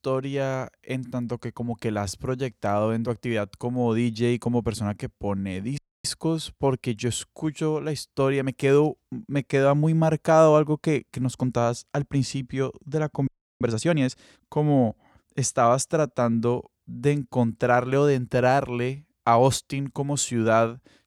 en tanto que como que la has proyectado en tu actividad como DJ como persona que pone discos porque yo escucho la historia me quedo me queda muy marcado algo que, que nos contabas al principio de la conversación y es como estabas tratando de encontrarle o de entrarle a Austin como ciudad,